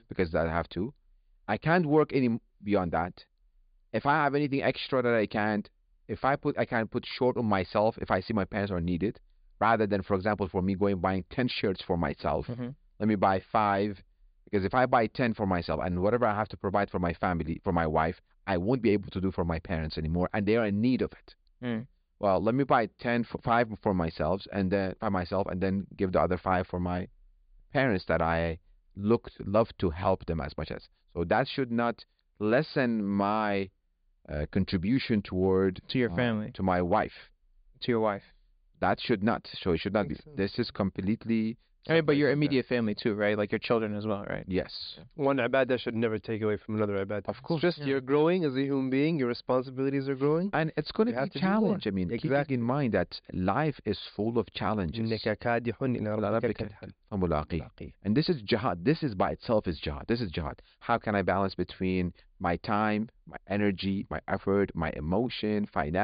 because I have to. I can't work any beyond that. If I have anything extra that I can't, if I put, I can't put short on myself if I see my parents are needed, rather than, for example, for me going buying 10 shirts for myself. Mm-hmm. Let me buy five because if i buy 10 for myself and whatever i have to provide for my family for my wife i won't be able to do for my parents anymore and they are in need of it mm. well let me buy 10 for, 5 for myself and then by myself and then give the other 5 for my parents that i looked loved to help them as much as so that should not lessen my uh, contribution toward to your uh, family to my wife to your wife that should not so it should not be so. this is completely so right, but your immediate family too, right? Like your children as well, right? Yes. One that should never take away from another abad. Of course. It's just yeah. you're growing as a human being. Your responsibilities are growing, and it's going we to have be to challenge. Be I mean, exactly. keeping in mind that life is full of challenges. and this is jihad. This is by itself is jihad. This is jihad. How can I balance between my time, my energy, my effort, my emotion,